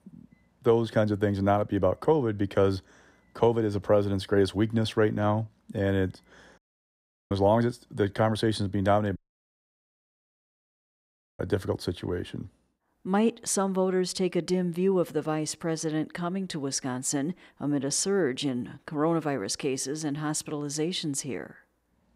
those kinds of things and not be about covid because covid is the president's greatest weakness right now and it's, it's as long as it's, the conversation is being dominated a difficult situation. might some voters take a dim view of the vice president coming to wisconsin amid a surge in coronavirus cases and hospitalizations here.